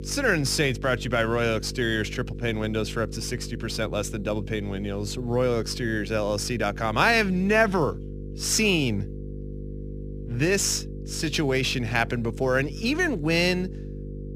Center and Saints brought to you by Royal Exteriors, triple pane windows for up to 60% less than double pane windows. RoyalExteriorsLLC.com. I have never seen this situation happen before. And even when